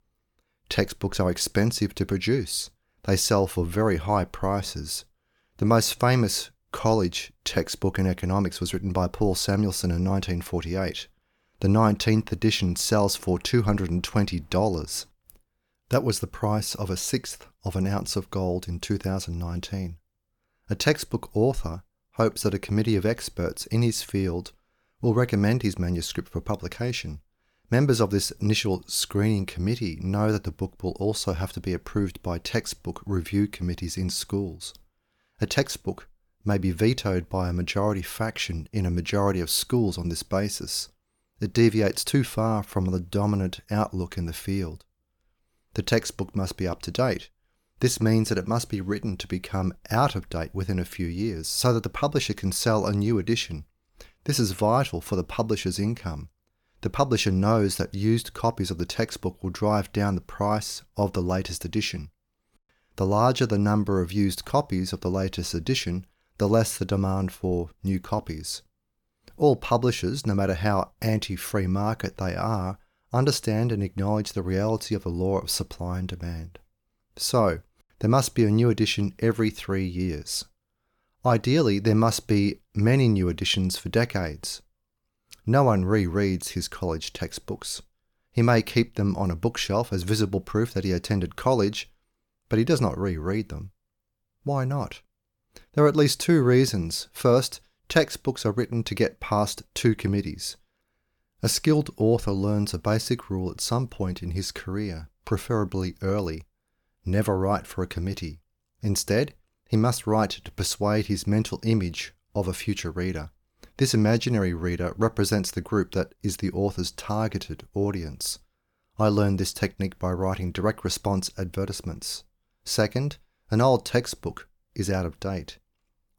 Textbooks are expensive to produce. They sell for very high prices. The most famous college textbook in economics was written by Paul Samuelson in 1948. The 19th edition sells for $220. That was the price of a sixth of an ounce of gold in 2019. A textbook author hopes that a committee of experts in his field will recommend his manuscript for publication. Members of this initial screening committee know that the book will also have to be approved by textbook review committees in schools. A textbook may be vetoed by a majority faction in a majority of schools on this basis. It deviates too far from the dominant outlook in the field. The textbook must be up to date. This means that it must be written to become out of date within a few years so that the publisher can sell a new edition. This is vital for the publisher's income. The publisher knows that used copies of the textbook will drive down the price of the latest edition. The larger the number of used copies of the latest edition, the less the demand for new copies. All publishers, no matter how anti free market they are, understand and acknowledge the reality of the law of supply and demand. So, there must be a new edition every three years. Ideally, there must be many new editions for decades. No one rereads his college textbooks. He may keep them on a bookshelf as visible proof that he attended college, but he does not reread them. Why not? There are at least two reasons. First, textbooks are written to get past two committees. A skilled author learns a basic rule at some point in his career, preferably early never write for a committee. Instead, he must write to persuade his mental image of a future reader. This imaginary reader represents the group that is the author's targeted audience. I learned this technique by writing direct response advertisements. Second, an old textbook is out of date.